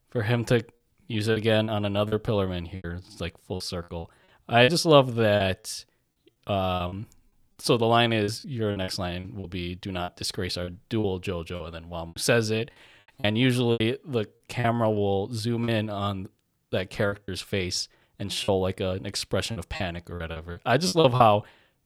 for him to use it again on another Pillarman here, it's like full circle. I just love that. Um, so the line is your next line will be "Do not disgrace our dual JoJo," and then Wamu says it, and usually the camera will zoom in on that character's face and show like a, an expression of panic or whatever. I just love how.